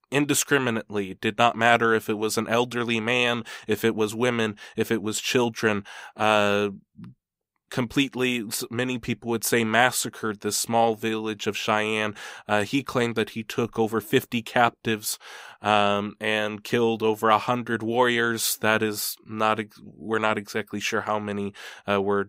indiscriminately. It did not matter if it was an elderly man, if it was women, if it was children. Uh, completely, many people would say, massacred this small village of Cheyenne. Uh, he claimed that he took over 50 captives um and killed over a hundred warriors that is not we're not exactly sure how many uh, were